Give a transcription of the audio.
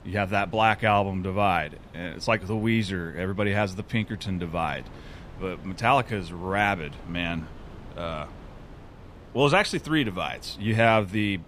you have that black album divide. And it's like the Weezer. Everybody has the Pinkerton divide, but Metallica is rabid, man. Uh, well, there's actually three divides. You have the